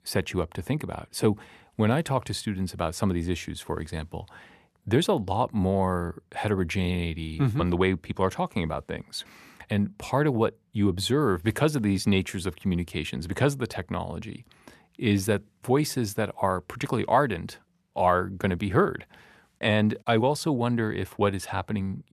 set you up to think about so when i talk to students about some of these issues for example there's a lot more heterogeneity in mm-hmm. the way people are talking about things. And part of what you observe because of these natures of communications, because of the technology, is that voices that are particularly ardent are going to be heard. And I also wonder if what is happening